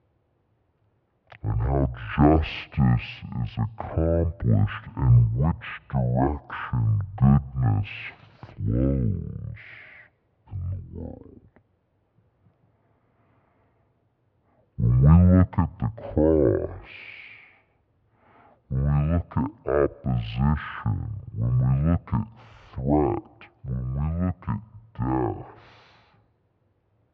and how justice is accomplished and which direction goodness flows. In the world. When we look at the cross, when we look at opposition, when we look at threat, when we look at death,